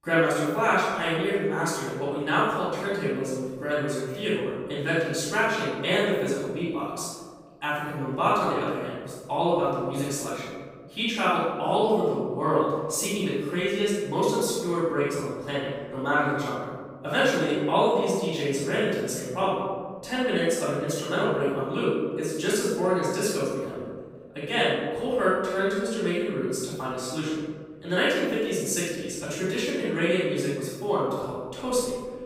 Grandmaster Flash pioneered and mastered what we now call turntablism with Grand Wizard Theodore, inventing scratching and the physical beatbox. African Mumbata, on the other hand, was all about the music selection. He traveled all over the world seeking the craziest, most obscure breaks on the planet, no matter the genre. Eventually, all of these DJs ran into the same problem. Ten minutes of an instrumental break on loop is just as boring as disco is becoming. Again, Cool Herc turned to his Jamaican roots to find a solution. In the 1950s and 60s, a tradition in reggae music was formed called toasting,